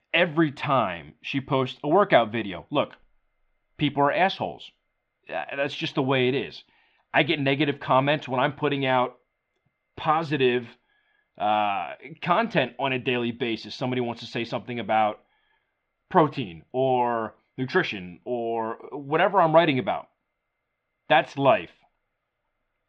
every time she posts a workout video. Look, people are assholes. That's just the way it is. I get negative comments when I'm putting out positive uh content on a daily basis. Somebody wants to say something about protein or nutrition, or whatever I'm writing about, that's life.